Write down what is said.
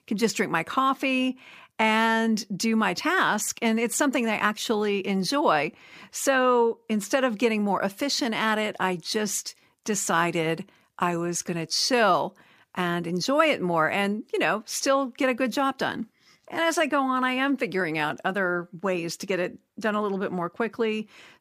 can just drink my coffee and do my task and it's something that i actually enjoy so instead of getting more efficient at it i just decided i was going to chill and enjoy it more and you know still get a good job done and as I go on, I am figuring out other ways to get it done a little bit more quickly.